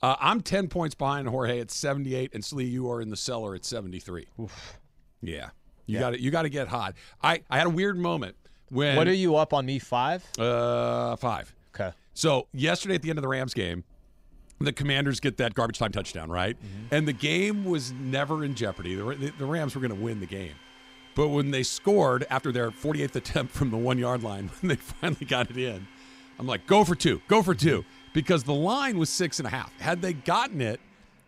Uh, I'm ten points behind Jorge at 78, and Slee, you are in the cellar at 73. Oof. Yeah, you yeah. got to You got to get hot. I, I had a weird moment when. What are you up on me? Five. Uh, five. Okay. So yesterday at the end of the Rams game, the Commanders get that garbage time touchdown, right? Mm-hmm. And the game was never in jeopardy. The, the Rams were going to win the game, but when they scored after their 48th attempt from the one yard line, when they finally got it in. I'm like, go for two, go for two. Because the line was six and a half. Had they gotten it,